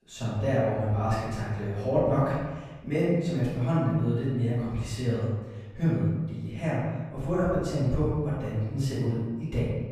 som der, hvor man bare skal takle hårdt nok, men som efterhånden er blevet lidt mere kompliceret. Hør med lige her og få en opdatering på, hvordan den ser ud i dag.